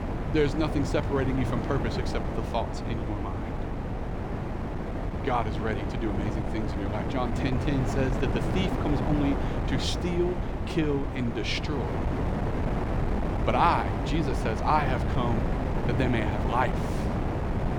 There's nothing separating you from purpose except the thoughts in your mind. God is ready to do amazing things in your life. John 10:10 10, 10 says that the thief comes only to steal, kill, and destroy. But I, Jesus says, I have come that they may have life